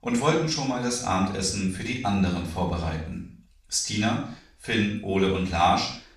und wollten schon mal das Abendessen für die anderen vorbereiten. Stina, Finn, Ole und Lars